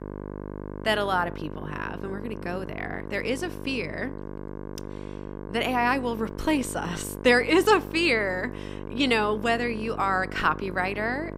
that a lot of people have and we're going to go there there is a fear that ai will replace us there is a fear you know whether you are a copywriter